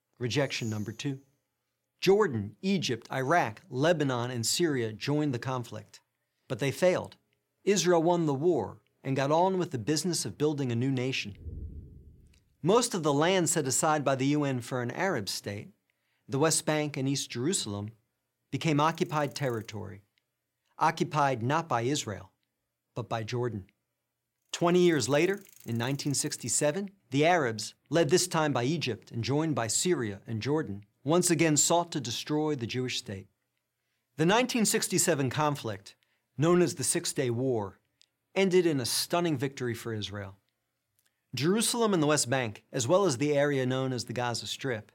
Rejection number two. Jordan, Egypt, Iraq, Lebanon, and Syria joined the conflict. But they failed. Israel won the war and got on with the business of building a new nation. Most of the land set aside by the UN for an Arab state, the West Bank and East Jerusalem, became occupied territory, occupied not by Israel, but by Jordan. Twenty years later, in 1967, the Arabs, led this time by Egypt and joined by Syria and Jordan, once again sought to destroy the Jewish state. The 1967 conflict, known as the Six Day War, ended in a stunning victory for Israel. Jerusalem and the West Bank, as well as the area known as the Gaza Strip,